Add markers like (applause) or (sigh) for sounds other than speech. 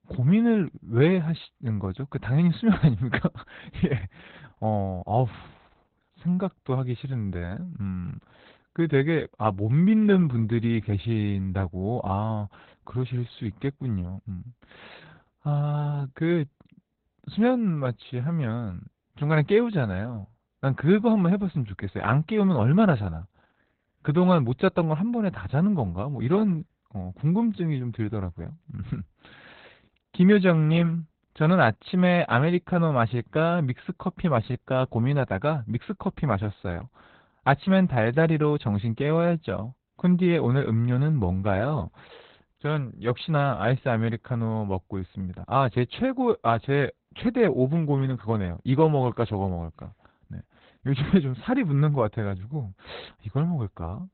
고민을 왜 하시는 거죠 그 당연히 수면 아닙니까 (laughs) 예어 아우 생각도 하기 싫은데, 음. 그 되게, 아, 못 믿는 분들이 계신다고, 아, 그러실 수 있겠군요. 음. 아, 그, 수면 마취하면 중간에 깨우잖아요. 난 그거 한번 해봤으면 좋겠어요. 안 깨우면 얼마나 자나. 그동안 못 잤던 걸한 번에 다 자는 건가? 뭐 이런, 어, 궁금증이 좀 들더라고요. (laughs) 김효정님. 저는 아침에 아메리카노 마실까 믹스커피 마실까 고민하다가 믹스커피 마셨어요. 아침엔 달달이로 정신 깨워야죠. 쿤디의 오늘 음료는 뭔가요? 전 역시나 아이스 아메리카노 먹고 있습니다. 아제 최고 아제 최대 5분 고민은 그거네요. 이거 먹을까 저거 먹을까? 네. 요즘에 좀 살이 붙는 것 같아가지고 이걸 먹을까